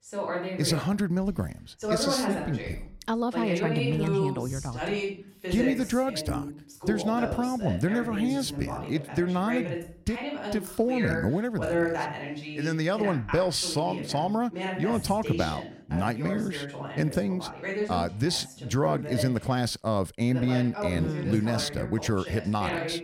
it's hundred milligrams it's a sleeping pill i love how you're trying to manhandle your doctor give me the drugs doc there's not a problem there never has been it, they're non-addictive forming or whatever that is and then the other one bell you want to talk about nightmares and things uh, this drug is in the class of ambien and mm. lunesta which are hypnotics